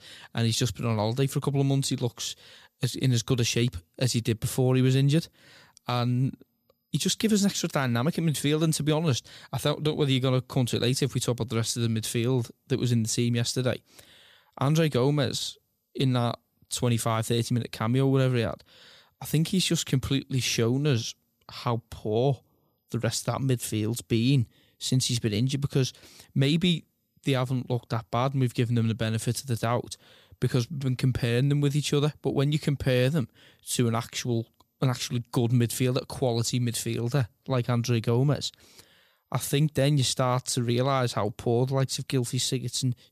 And he's just been on holiday for a couple of months. He looks as, in as good a shape as he did before he was injured. And... He just gives us an extra dynamic in midfield. And to be honest, I don't know whether you're going to come to it later if we talk about the rest of the midfield that was in the team yesterday. Andre Gomez in that 25, 30 minute cameo, whatever he had, I think he's just completely shown us how poor the rest of that midfield's been since he's been injured because maybe they haven't looked that bad and we've given them the benefit of the doubt because we've been comparing them with each other. But when you compare them to an actual an Actually, good midfielder, a quality midfielder like Andre Gomez. I think then you start to realize how poor the likes of Guilty Sigurdsson